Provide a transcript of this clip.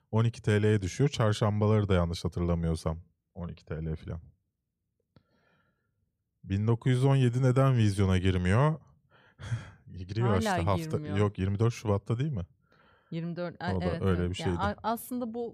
12 TL'ye düşüyor. Çarşambaları da yanlış hatırlamıyorsam 12 TL falan. 1917 neden vizyona girmiyor? Giriyor Hala işte. Hafta, yok 24 Şubat'ta değil mi? 24. O evet, da öyle evet. bir yani, Aslında bu